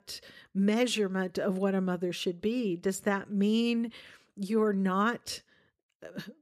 measurement of what a mother should be? Does that mean you're not